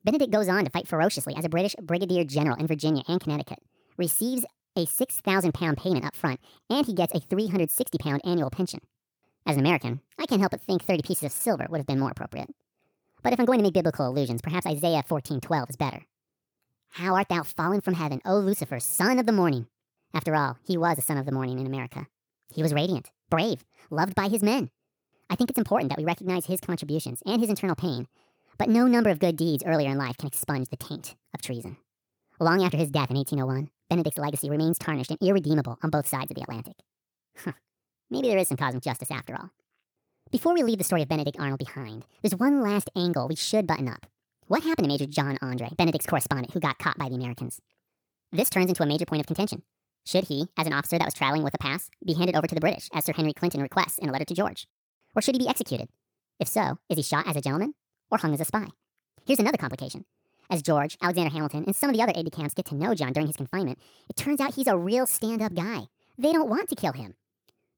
Benedict goes on to fight ferociously as a British brigadier general in Virginia and Connecticut, receives a 6000 pound payment up front, and he gets a 360 pound annual pension. As an American, i can't help but think thirty pieces of silver would have been more appropriate but if i'm going to make biblical allusions perhaps isaiah fourteen twelve is better how art thou fallen from heaven o lucifer son of the morning. after all he was a son of the morning in america he was radiant brave loved by his men i think it's important that we recognize his contributions and his internal pain. But no number of good deeds earlier in life can expunge the taint of treason. Long after his death in 1801, Benedict's legacy remains tarnished and irredeemable on both sides of the Atlantic. Huh, maybe there is some cosmic justice after all. Before we leave the story of Benedict Arnold behind, there's one last angle we should button up. What happened to Major John Andre, Benedict's correspondent who got caught by the Americans? This turns into a major point of contention. Should he, as an officer that was traveling with a pass, be handed over to the British, as Sir Henry Clinton requests in a letter to George? Or should he be executed? If so, is he shot as a gentleman or hung as a spy? Here's another complication. As George, Alexander Hamilton, and some of the other aides de camps get to know John during his confinement, it turns out he's a real stand up guy. They don't want to kill him.